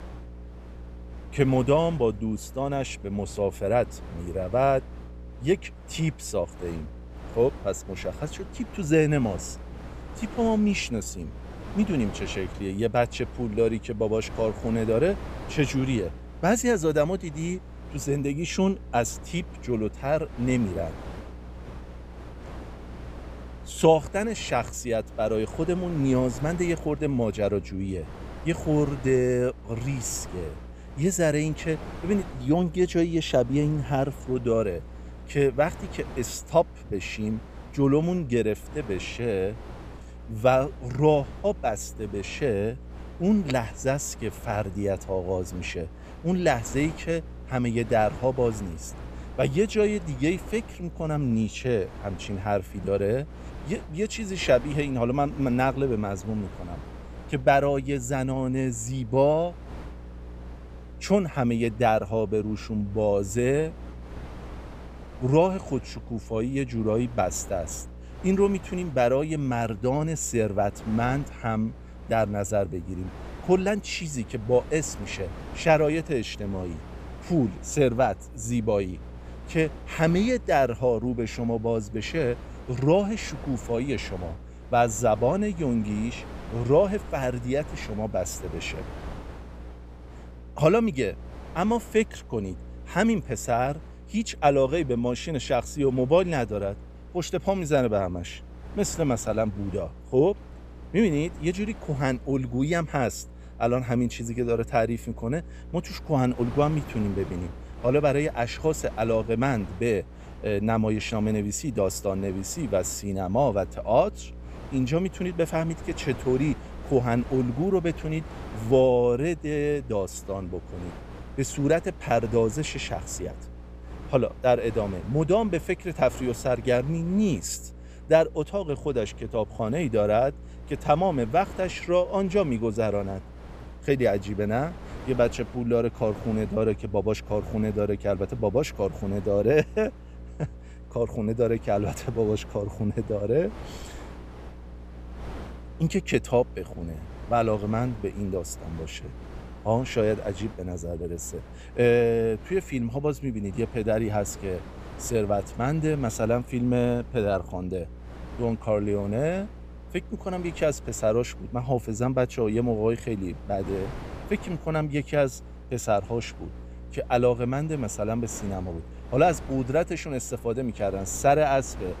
که مدام با دوستانش به مسافرت می‌رود یک تیپ ایم خب پس مشخص شد تیپ تو ذهن ماست تیپ ما میشناسیم میدونیم چه شکلیه یه بچه پولداری که باباش کارخونه داره چه جوریه بعضی از آدما دیدی تو زندگیشون از تیپ جلوتر نمیرن ساختن شخصیت برای خودمون نیازمند یه خورده ماجراجوییه یه خورده ریسکه یه ذره اینکه ببینید یونگ یه جایی شبیه این حرف رو داره که وقتی که استاپ بشیم جلومون گرفته بشه و راه ها بسته بشه اون لحظه است که فردیت آغاز میشه اون لحظه ای که همه درها باز نیست و یه جای دیگه فکر میکنم نیچه همچین حرفی داره یه،, یه چیزی شبیه این حالا من نقل به مضمون میکنم که برای زنان زیبا چون همه درها به روشون بازه راه خودشکوفایی یه جورایی بسته است این رو میتونیم برای مردان ثروتمند هم در نظر بگیریم کلا چیزی که باعث میشه شرایط اجتماعی پول ثروت زیبایی که همه درها رو به شما باز بشه راه شکوفایی شما و از زبان یونگیش راه فردیت شما بسته بشه حالا میگه اما فکر کنید همین پسر هیچ علاقه به ماشین شخصی و موبایل ندارد پشت پا میزنه به همش مثل مثلا بودا خب میبینید یه جوری کوهن الگویی هم هست الان همین چیزی که داره تعریف میکنه ما توش کوهن الگو هم میتونیم ببینیم حالا برای اشخاص علاقه مند به نمایش نویسی داستان نویسی و سینما و تئاتر اینجا میتونید بفهمید که چطوری کوهن الگو رو بتونید وارد داستان بکنید به صورت پردازش شخصیت حالا در ادامه مدام به فکر تفریح و سرگرمی نیست در اتاق خودش کتابخانه ای دارد که تمام وقتش را آنجا میگذراند. خیلی عجیبه نه یه بچه پولدار کارخونه داره که باباش کارخونه داره که البته باباش کارخونه داره کارخونه داره که البته باباش کارخونه داره اینکه کتاب بخونه و علاقمند به این داستان باشه آن شاید عجیب به نظر برسه توی فیلم ها باز میبینید یه پدری هست که ثروتمنده مثلا فیلم پدرخوانده دون کارلیونه فکر میکنم یکی از پسراش بود من حافظم بچه ها یه موقعی خیلی بده فکر میکنم یکی از پسرهاش بود که علاقه منده مثلا به سینما بود حالا از قدرتشون استفاده میکردن سر اسبه